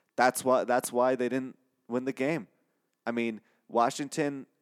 that's why that's why they didn't win the game. I mean, Washington.